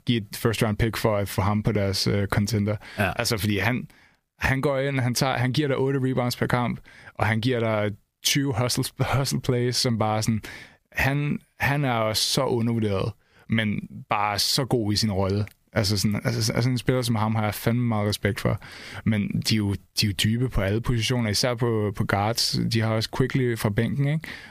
give et first round pick for at få ham på deres uh, contender? Ja. Altså, fordi han, han går ind, han, tager, han giver dig 8 rebounds per kamp, og han giver dig 20 hustle, hustle plays, som bare sådan... Han, han er jo så undervurderet, men bare så god i sin rolle. Altså sådan, altså, sådan en spiller, som ham har jeg fandme meget respekt for. Men de er, jo, de er jo dybe på alle positioner, især på, på guards. De har også quickly fra bænken, ikke?